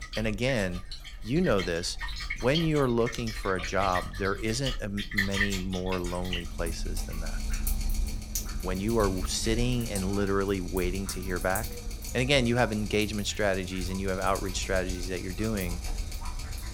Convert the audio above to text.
And again, you know this when you're looking for a job, there isn't a many more lonely places than that. When you are sitting and literally waiting to hear back, and again, you have engagement strategies and you have outreach strategies that you're doing.